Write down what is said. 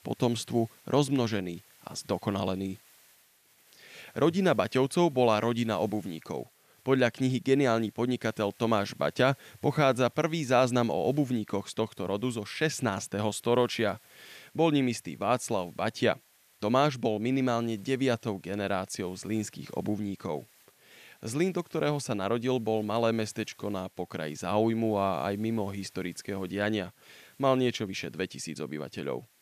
potomstvu rozmnožený a zdokonalený. Rodina Baťovcov bola rodina obuvníkov. Podľa knihy Geniálny podnikateľ Tomáš Baťa pochádza prvý záznam o obuvníkoch z tohto rodu zo 16. storočia. Bol nimi istý Václav Baťa. Tomáš bol minimálne deviatou generáciou zlínských obuvníkov. Zlín, do ktorého sa narodil, bol malé mestečko na pokraji záujmu a aj mimo historického diania. Mal niečo vyše 2000 obyvateľov.